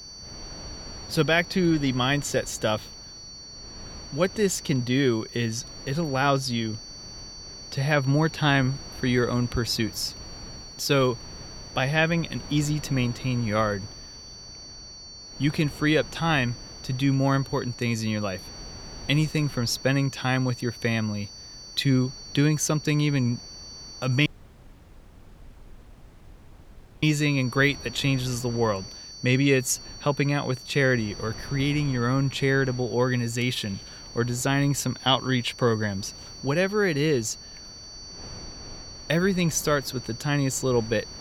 so back to the mindset stuff what this can do is it allows you to have more time for your own pursuits so by having an easy to maintain yard, you can free up time to do more important things in your life. Anything from spending time with your family to doing something even amazing and great that changes the world. Maybe it's helping out with charity or creating your own charitable organization or designing some outreach programs. Whatever it is, Everything starts with the tiniest little bit,